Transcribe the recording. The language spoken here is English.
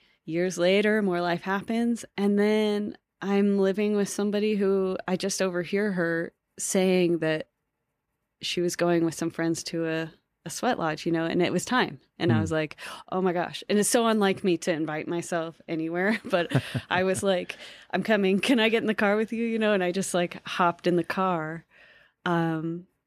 years later, more life happens, and then I'm living with somebody who I just overhear her saying that she was going with some friends to a a sweat lodge you know and it was time and mm. i was like oh my gosh and it's so unlike me to invite myself anywhere but i was like i'm coming can i get in the car with you you know and i just like hopped in the car um